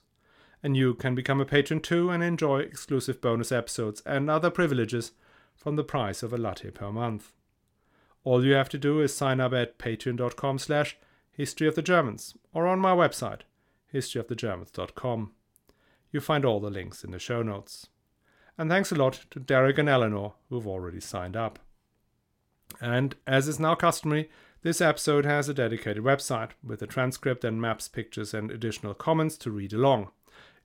and you can become a patron too and enjoy exclusive bonus episodes and other privileges from the price of a latte per month. All you have to do is sign up at Patreon.com/historyofthegermans slash or on my website, historyofthegermans.com. You find all the links in the show notes, and thanks a lot to Derek and Eleanor who have already signed up. And as is now customary. This episode has a dedicated website, with a transcript and maps, pictures and additional comments to read along.